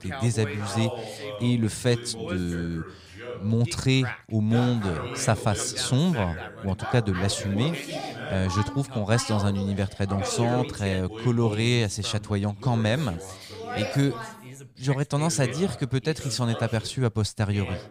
désabusé et le fait de montrer au monde sa face sombre. Ou en tout cas, de l'assumer, euh, je trouve qu'on reste dans un univers très dansant, très coloré, assez chatoyant quand même. Et que j'aurais tendance à dire que peut-être il s'en est aperçu à posteriori,